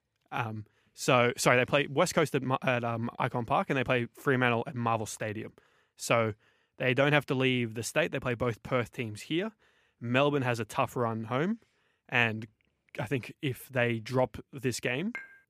Um, so sorry, they play West Coast at, at um, Icon Park and they play Fremantle at Marvel Stadium. So they don't have to leave the state. They play both Perth teams here. Melbourne has a tough run home, and I think if they drop this game,